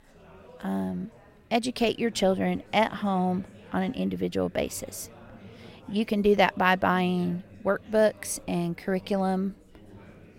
educate your children at home on an individual basis. You can do that by buying. Workbooks and curriculum